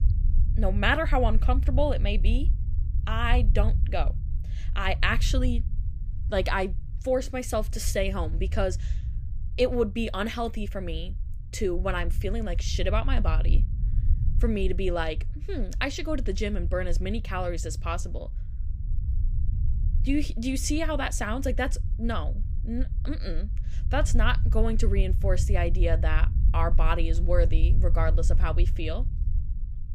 no matter how uncomfortable it may be, I don't go. I actually, like, I force myself to stay home because. It would be unhealthy for me to when I'm feeling like shit about my body for me to be like "hmm, I should go to the gym and burn as many calories as possible do you do you see how that sounds like that's no- N- mm-mm. that's not going to reinforce the idea that our body is worthy regardless of how we feel